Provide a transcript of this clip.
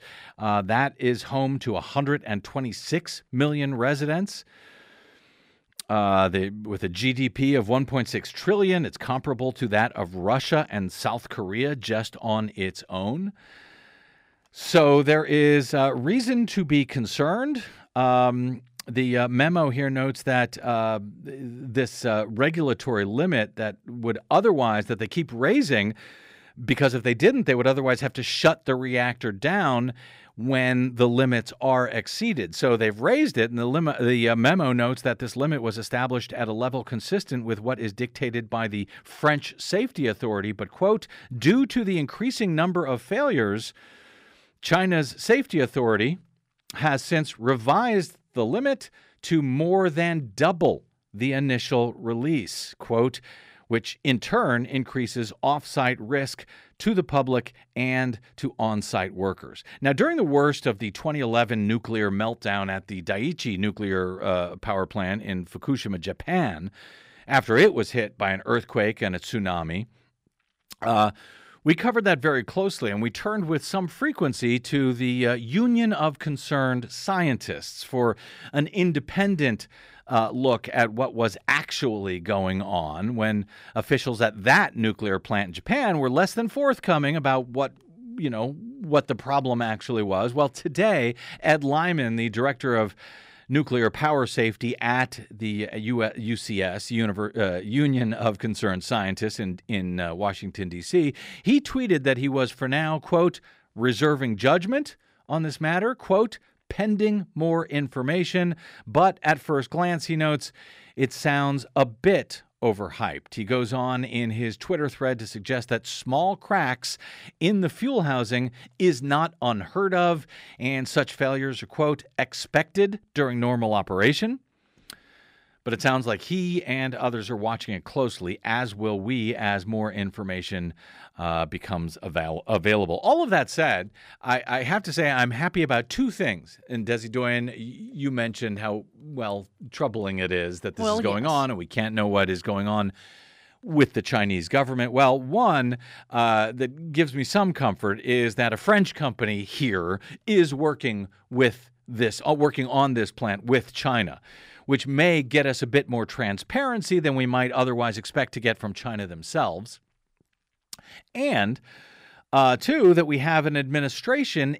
uh, that is home to 126 million residents. Uh, the, with a gdp of 1.6 trillion it's comparable to that of russia and south korea just on its own so there is uh, reason to be concerned um, the uh, memo here notes that uh, this uh, regulatory limit that would otherwise that they keep raising because if they didn't they would otherwise have to shut the reactor down when the limits are exceeded so they've raised it and the, lim- the uh, memo notes that this limit was established at a level consistent with what is dictated by the french safety authority but quote due to the increasing number of failures china's safety authority has since revised the limit to more than double the initial release quote which in turn increases off-site risk to the public and to on-site workers. Now, during the worst of the 2011 nuclear meltdown at the Daiichi nuclear uh, power plant in Fukushima, Japan, after it was hit by an earthquake and a tsunami, uh, we covered that very closely, and we turned with some frequency to the uh, Union of Concerned Scientists for an independent. Uh, look at what was actually going on when officials at that nuclear plant in Japan were less than forthcoming about what you know what the problem actually was. Well, today Ed Lyman, the director of nuclear power safety at the U- UCS Univer- uh, Union of Concerned Scientists in, in uh, Washington D.C., he tweeted that he was for now quote reserving judgment on this matter quote. Pending more information, but at first glance, he notes, it sounds a bit overhyped. He goes on in his Twitter thread to suggest that small cracks in the fuel housing is not unheard of, and such failures are, quote, expected during normal operation. But it sounds like he and others are watching it closely, as will we, as more information uh, becomes ava- available. All of that said, I-, I have to say I'm happy about two things. And Desi Doyen, you mentioned how well troubling it is that this well, is going yes. on, and we can't know what is going on with the Chinese government. Well, one uh, that gives me some comfort is that a French company here is working with this, uh, working on this plant with China which may get us a bit more transparency than we might otherwise expect to get from china themselves and uh, two that we have an administration